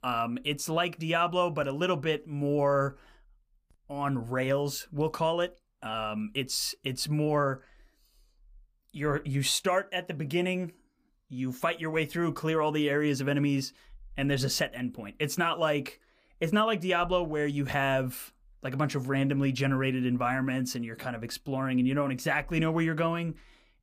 um, it's like diablo but a little bit more on rails, we'll call it. Um, it's it's more. You're you start at the beginning, you fight your way through, clear all the areas of enemies, and there's a set endpoint. It's not like, it's not like Diablo where you have like a bunch of randomly generated environments and you're kind of exploring and you don't exactly know where you're going.